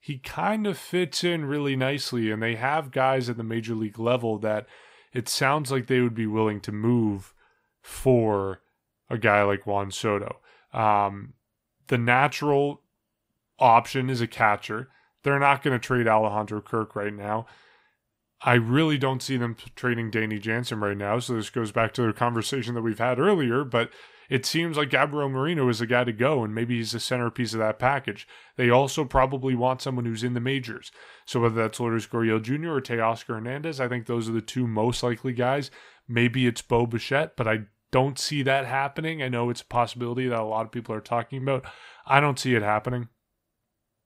he kind of fits in really nicely and they have guys at the major league level that it sounds like they would be willing to move for a guy like juan soto um, the natural option is a catcher they're not going to trade alejandro kirk right now i really don't see them trading danny jansen right now so this goes back to the conversation that we've had earlier but it seems like Gabriel Marino is the guy to go, and maybe he's the centerpiece of that package. They also probably want someone who's in the majors. So, whether that's Lourdes Goriel Jr. or Teoscar Hernandez, I think those are the two most likely guys. Maybe it's Bo Bichette, but I don't see that happening. I know it's a possibility that a lot of people are talking about. I don't see it happening.